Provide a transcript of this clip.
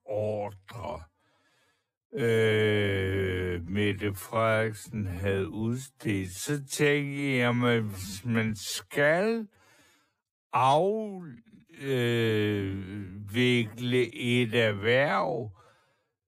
ordre, øh, Mette Frederiksen havde udstedt, så tænkte jeg, at hvis man skal afvikle et erhverv, øh,